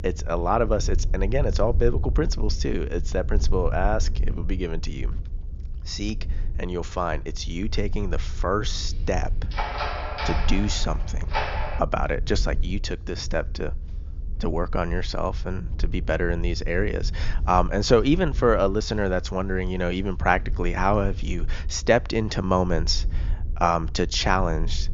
it's a lot of us it's and again it's all biblical principles too it's that principle of ask it will be given to you seek and you'll find it's you taking the first step to do something about it just like you took this step to to work on yourself and to be better in these areas um, and so even for a listener that's wondering you know even practically how have you stepped into moments um, to challenge